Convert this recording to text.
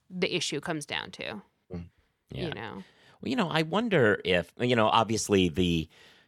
the issue comes down to. Yeah. You know. Well, you know, I wonder if you know obviously the